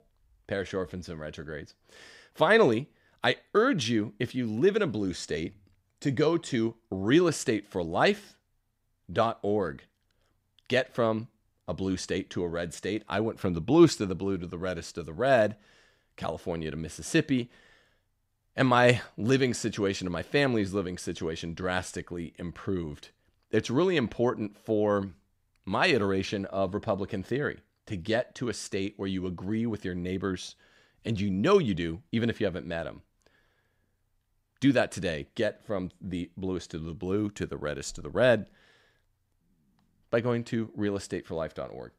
parish orphans and retrogrades. Finally, I urge you, if you live in a blue state, to go to realestateforlife.org. Get from a blue state to a red state. I went from the bluest of the blue to the reddest of the red, California to Mississippi, and my living situation and my family's living situation drastically improved. It's really important for my iteration of Republican theory to get to a state where you agree with your neighbors and you know you do, even if you haven't met them. Do that today. Get from the bluest of the blue to the reddest of the red by going to realestateforlife.org.